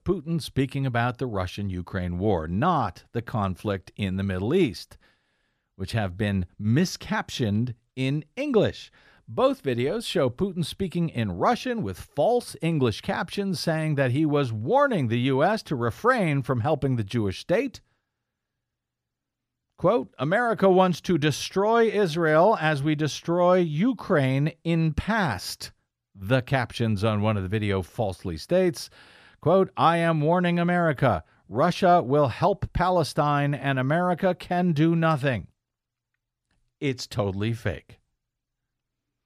Putin speaking about the Russian Ukraine war, not the conflict in the Middle East, which have been miscaptioned in English both videos show putin speaking in russian with false english captions saying that he was warning the u.s. to refrain from helping the jewish state. quote, america wants to destroy israel as we destroy ukraine in past. the captions on one of the video falsely states, quote, i am warning america. russia will help palestine and america can do nothing. it's totally fake.